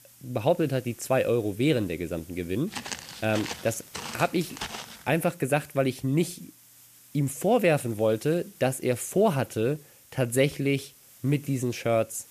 behauptet hat, die zwei Euro wären der gesamten Gewinn. Ähm, das habe ich Einfach gesagt, weil ich nicht ihm vorwerfen wollte, dass er vorhatte tatsächlich mit diesen Shirts